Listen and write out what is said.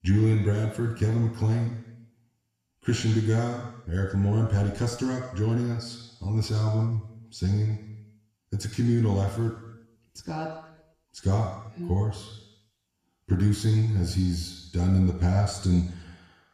Julian Bradford, Kevin McLean, Christian Dugas, Eric Lemoyne, Patty Custerock joining us on this album, singing. It's a communal effort. Scott. Scott, yeah. of course. Producing as he's done in the past and